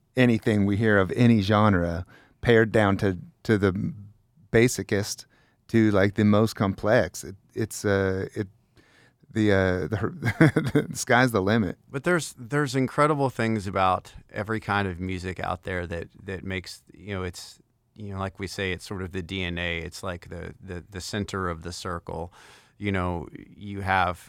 anything we hear of any genre pared down to to the basicest to like the most complex. It, it's uh, it the, uh, the, the sky's the limit. But there's there's incredible things about every kind of music out there that that makes you know it's you know like we say it's sort of the DNA. It's like the the, the center of the circle. You know you have